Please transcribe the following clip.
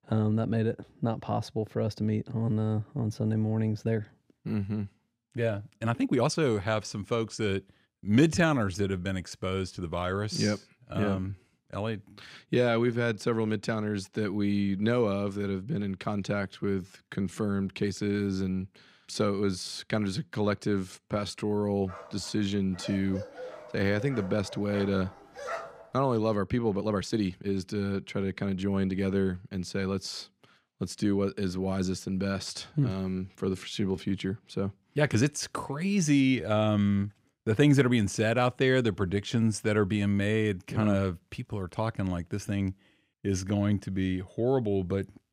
um, that made it not possible for us to meet on uh, on Sunday mornings there. Mm-hmm. Yeah, and I think we also have some folks that midtowners that have been exposed to the virus. Yep. Um, yep. LA yeah we've had several midtowners that we know of that have been in contact with confirmed cases and so it was kind of just a collective pastoral decision to say hey i think the best way to not only love our people but love our city is to try to kind of join together and say let's let's do what is wisest and best mm-hmm. um, for the foreseeable future so yeah because it's crazy um the things that are being said out there, the predictions that are being made, kind yeah. of people are talking like this thing is going to be horrible. But